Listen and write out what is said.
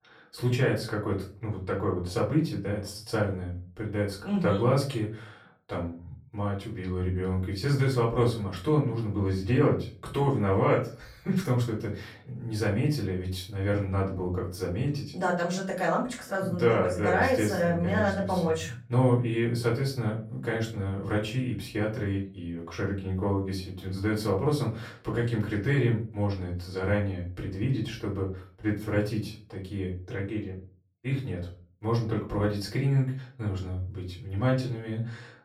случается какое-то ну, вот такое вот событие, да, это социальное, передается как-то mm-hmm. огласке, там, Мать убила ребенка, и все задаются вопросом, а что нужно было сделать, кто виноват в том, что это не заметили, ведь, наверное, надо было как-то заметить. Да, там же такая лампочка сразу да, да, загорается, мне конечно, надо помочь. Ну и, соответственно, конечно, врачи, и психиатры и гинекологи задаются вопросом, по каким критериям можно это заранее предвидеть, чтобы предотвратить такие трагедии. Их нет. Можно только проводить скрининг, нужно быть внимательными.